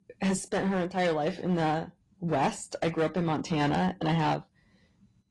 has spent her entire life in the west. i grew up in montana, and i have